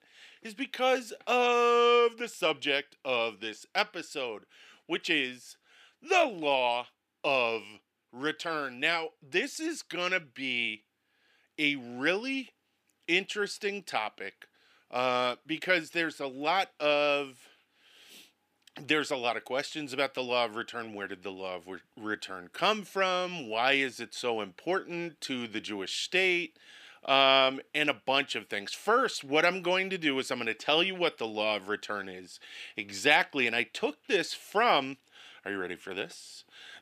is because of the subject of this episode, which is the law of return now this is gonna be a really interesting topic uh, because there's a lot of there's a lot of questions about the law of return where did the law of re- return come from why is it so important to the jewish state um, and a bunch of things first what i'm going to do is i'm going to tell you what the law of return is exactly and i took this from are you ready for this